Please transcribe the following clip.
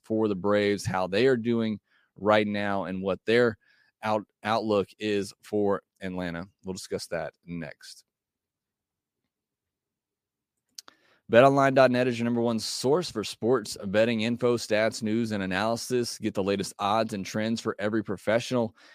for the Braves, how they are doing right now and what they're. Out outlook is for Atlanta. We'll discuss that next. BetOnline.net is your number one source for sports betting info, stats, news, and analysis. Get the latest odds and trends for every professional